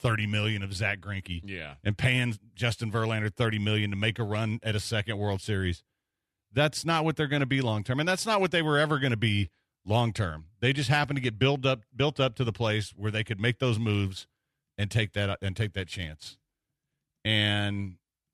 million of Zach Greinke, yeah. and paying Justin Verlander thirty million to make a run at a second World Series. That's not what they're going to be long term, and that's not what they were ever going to be long term. They just happened to get built up built up to the place where they could make those moves and take that and take that chance. And